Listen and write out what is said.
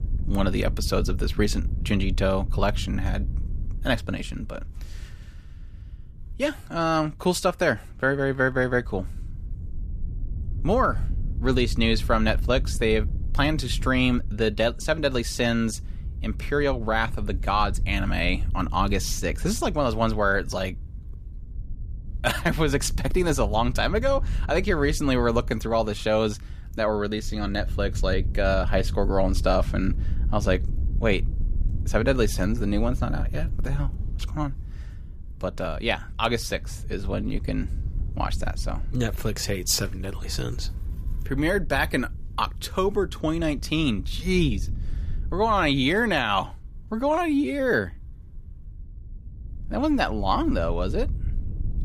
one of the episodes of this recent Jinji Ito collection had an explanation. But yeah, um, cool stuff there. Very, very, very, very, very cool. More release news from Netflix. They have planned to stream the De- Seven Deadly Sins: Imperial Wrath of the Gods anime on August sixth. This is like one of those ones where it's like I was expecting this a long time ago. I think you recently we were looking through all the shows that were releasing on Netflix, like uh, High Score Girl and stuff, and I was like, "Wait, Seven Deadly Sins? The new one's not out yet? What the hell? What's going on?" But uh, yeah, August sixth is when you can. Watch that so. Netflix hates Seven Deadly Sins. Premiered back in October 2019. Jeez. We're going on a year now. We're going on a year. That wasn't that long though, was it?